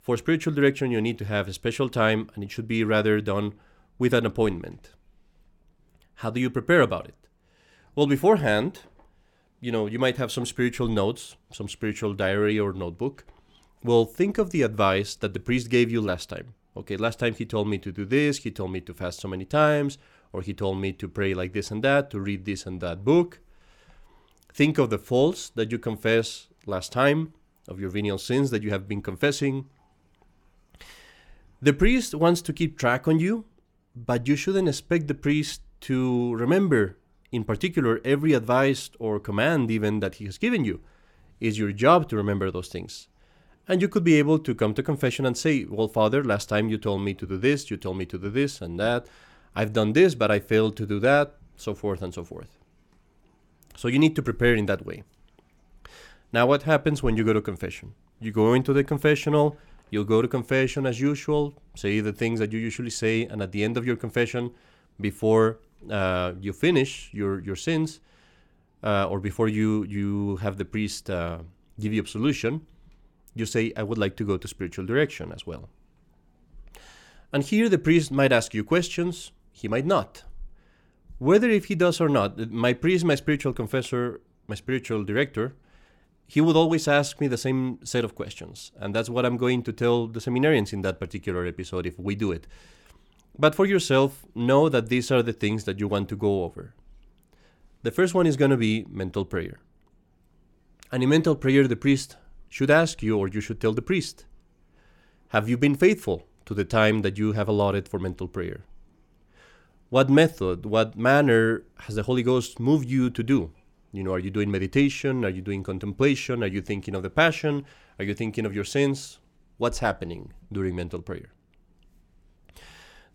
for spiritual direction, you need to have a special time and it should be rather done with an appointment. how do you prepare about it? well, beforehand, you know, you might have some spiritual notes, some spiritual diary or notebook. Well, think of the advice that the priest gave you last time. Okay, last time he told me to do this. He told me to fast so many times, or he told me to pray like this and that, to read this and that book. Think of the faults that you confess last time, of your venial sins that you have been confessing. The priest wants to keep track on you, but you shouldn't expect the priest to remember. In particular, every advice or command, even that he has given you, is your job to remember those things. And you could be able to come to confession and say, Well, Father, last time you told me to do this, you told me to do this and that. I've done this, but I failed to do that, so forth and so forth. So you need to prepare in that way. Now, what happens when you go to confession? You go into the confessional, you'll go to confession as usual, say the things that you usually say, and at the end of your confession, before uh, you finish your, your sins, uh, or before you, you have the priest uh, give you absolution, you say, I would like to go to spiritual direction as well. And here, the priest might ask you questions, he might not. Whether if he does or not, my priest, my spiritual confessor, my spiritual director, he would always ask me the same set of questions. And that's what I'm going to tell the seminarians in that particular episode if we do it. But for yourself, know that these are the things that you want to go over. The first one is going to be mental prayer. And in mental prayer, the priest should ask you, or you should tell the priest, have you been faithful to the time that you have allotted for mental prayer? What method, what manner has the Holy Ghost moved you to do? You know, are you doing meditation? Are you doing contemplation? Are you thinking of the passion? Are you thinking of your sins? What's happening during mental prayer?